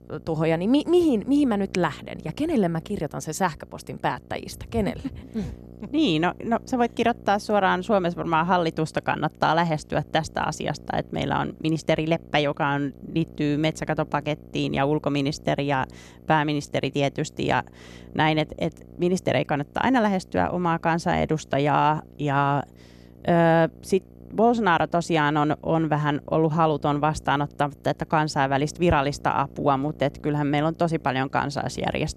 tuhoja, niin mi- mihin, mihin mä nyt lähden? Ja kenelle mä kirjoitan sen sähköpostin päättäjistä? Kenelle? niin, no, no sä voit kirjoittaa suoraan. Suomessa varmaan hallitusta kannattaa lähestyä tästä asiasta, että meillä on ministerileppä, joka on liittyy metsäkatopakettiin ja ulkoministeri ja pääministeri tietysti ja näin, että, että ministeri kannattaa aina lähestyä omaa kansanedustajaa ja äh, sitten Bolsonaro tosiaan on, on vähän ollut haluton vastaanottamaan että kansainvälistä virallista apua, mutta et kyllähän meillä on tosi paljon